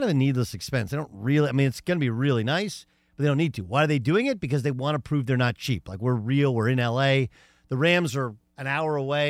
of a needless expense. They don't really, I mean, it's going to be really nice, but they don't need to. Why are they doing it? Because they want to prove they're not cheap. Like, we're real, we're in LA. The Rams are an hour